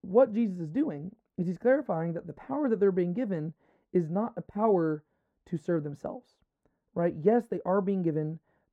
what jesus is doing is he's clarifying that the power that they're being given is not a power to serve themselves, right? Yes, they are being given